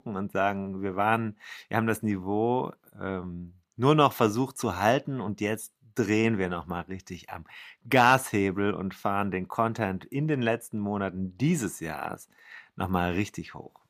und sagen, wir waren, wir haben das Niveau nur noch versucht zu halten und jetzt drehen wir noch mal richtig am Gashebel und fahren den Content in den letzten Monaten dieses Jahres noch mal richtig hoch